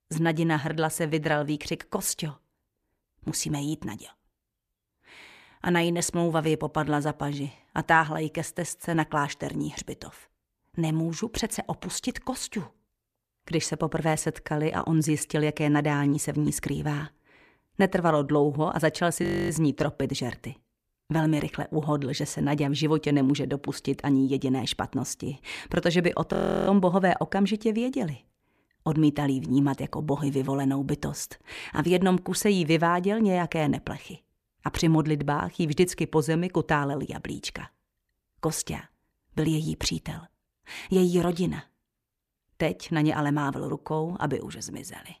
Z nadina hrdla se vydral výkřik Kostě. Musíme jít, Nadě. A na jiné nesmlouvavě popadla za paži a táhla ji ke stezce na klášterní hřbitov. Nemůžu přece opustit kostu. Když se poprvé setkali a on zjistil, jaké nadání se v ní skrývá, netrvalo dlouho a začal si z ní tropit žerty. Velmi rychle uhodl, že se Nadě v životě nemůže dopustit ani jediné špatnosti, protože by o tom bohové okamžitě věděli. Odmítal jí vnímat jako bohy vyvolenou bytost a v jednom kuse jí vyváděl nějaké neplechy. A při modlitbách jí vždycky po zemi kutálel jablíčka. Kostě byl její přítel, její rodina. Teď na ně ale mávl rukou, aby už zmizeli.